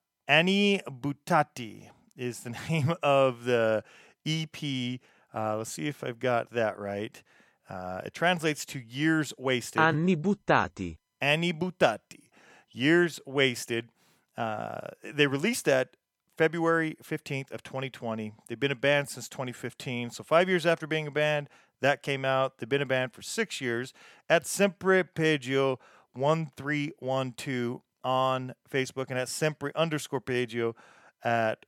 anni Butati is the name of the EP. Uh, let's see if I've got that right. Uh, it translates to years wasted. Anni buttati, anni buttati, years wasted. Uh, they released that February fifteenth of twenty twenty. They've been a band since twenty fifteen, so five years after being a band that came out. They've been a band for six years. At Sempre Peggio. One three one two on Facebook and at sempre underscore peggio at